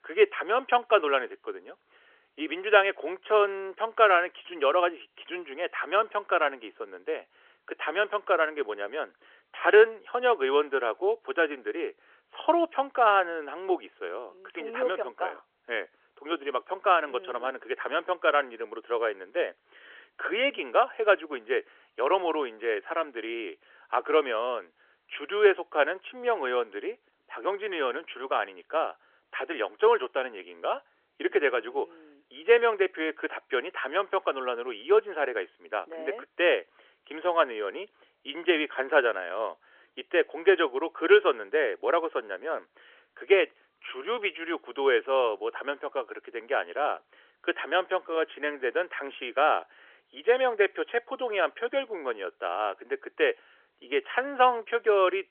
그게 다면 평가 논란이 됐거든요. 이 민주당의 공천 평가라는 기준 여러 가지 기준 중에 다면 평가라는 게 있었는데. 그, 담연평가라는 게 뭐냐면, 다른 현역 의원들하고 보좌진들이 서로 평가하는 항목이 있어요. 그게 이제 담연평가요. 예 네, 예. 동료들이 막 평가하는 것처럼 음. 하는 그게 담연평가라는 이름으로 들어가 있는데, 그얘긴가 해가지고, 이제, 여러모로 이제 사람들이, 아, 그러면, 주류에 속하는 친명 의원들이, 박영진 의원은 주류가 아니니까, 다들 영점을 줬다는 얘기인가? 이렇게 돼가지고, 음. 이재명 대표의 그 답변이 담연평가 논란으로 이어진 사례가 있습니다. 네. 근데 그때, 김성환 의원이 인재위 간사잖아요. 이때 공개적으로 글을 썼는데 뭐라고 썼냐면 그게 주류 비주류 구도에서 뭐 다면 평가 그렇게 된게 아니라 그 다면 평가가 진행되던 당시가 이재명 대표 체포동의안 표결 국면이었다. 근데 그때 이게 찬성 표결이